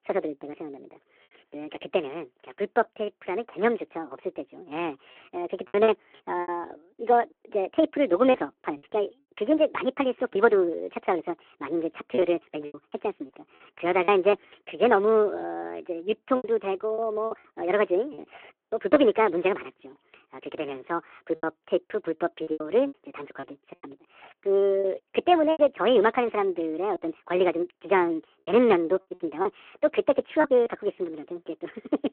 사서 들을 때가 생각납니다. 그, 까그 그러니까 때는, 그, 그러니까 불법 테이프라는 개념조차 없을 때죠. 예. 예. 그렇기 때문에, 어, 이거, 이제, 테이프를 녹음해서 파는. 그러니까 그게 이제 많이 팔릴수록 길보드 차트라고 해서 많이 이제 차트를 매기고 했지 않습니까? 그러다가 이제 그게 너무 이제 유통도 되고 뭐 여러가지 뭐 불법이니까 문제가 많았죠. 그렇게 되면서 불법 테이프, 불법 비디오를 이제 단속하기 시작합니다. 그, 그 때문에 이제 저희 음악하는 사람들의 어떤 권리가 좀 주장, 되는 면도 있습니다만, 또 그때 그 추억을 갖고 계신 분들한테는 그게 또